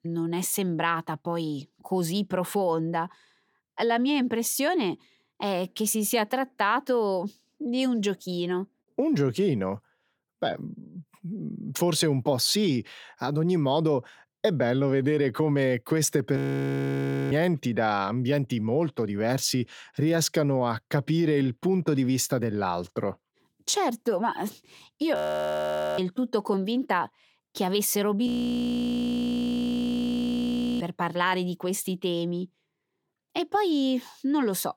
non è sembrata poi così profonda. La mia impressione è che si sia trattato di un giochino. Un giochino? Beh, Forse un po' sì, ad ogni modo è bello vedere come queste persone provenienti da ambienti molto diversi riescano a capire il punto di vista dell'altro. Certo, ma io del tutto convinta che avessero bisogno per parlare di questi temi. E poi, non lo so,